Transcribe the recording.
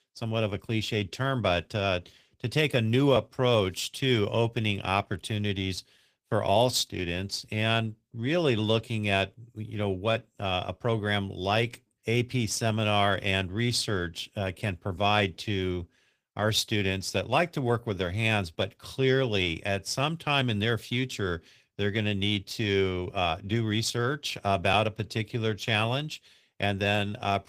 somewhat of a cliched term but uh to take a new approach to opening opportunities for all students, and really looking at you know what uh, a program like AP Seminar and Research uh, can provide to our students that like to work with their hands, but clearly at some time in their future they're going to need to uh, do research about a particular challenge and then uh,